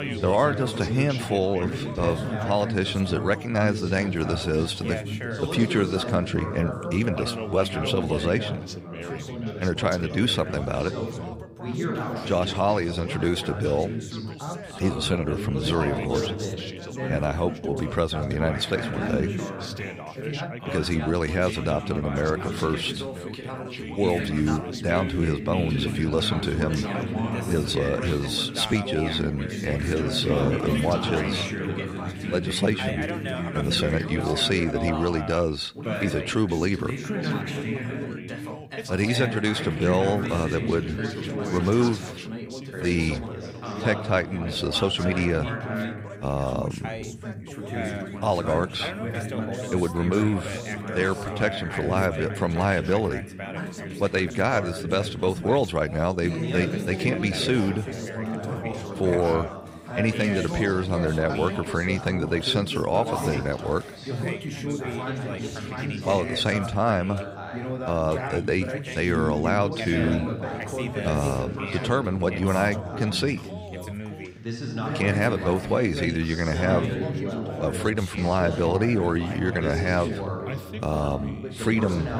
there are just a handful of of politicians that recognize the danger this is to the, the future of this country and even to Western civilization and are trying to do something about it. Josh Hawley is introduced to bill, he's a senator from Missouri, of course, and I hope will be President of the United States one day. Because he really has adopted an America first worldview down to his bones. If you listen to him, his uh, his speeches and and his uh, and watch his legislation in the Senate, you will see that he really does. He's a true believer. But he's introduced a bill uh, that would remove the tech titans, the social media um, oligarchs. It would remove their protection from liability. What they've got is the best of both worlds right now. They they they can't be sued for anything that appears on their network or for anything that they censor off of their network. While at the same time, uh, they they are allowed to uh, determine what you and I can see. You can't have it both ways. Either you're going to have of freedom from liability or you're going to have um, freedom